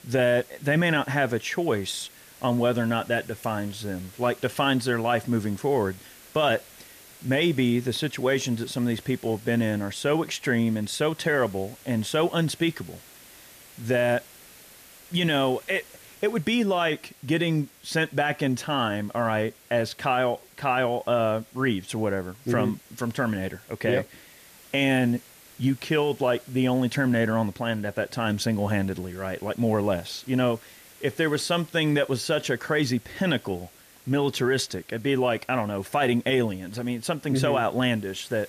that they may not have a choice on whether or not that defines them, like defines their life moving forward. But maybe the situations that some of these people have been in are so extreme and so terrible and so unspeakable that. You know, it it would be like getting sent back in time, all right, as Kyle Kyle uh Reeves or whatever from, mm-hmm. from Terminator, okay. Yeah. And you killed like the only Terminator on the planet at that time single handedly, right? Like more or less. You know, if there was something that was such a crazy pinnacle militaristic, it'd be like, I don't know, fighting aliens. I mean, something mm-hmm. so outlandish that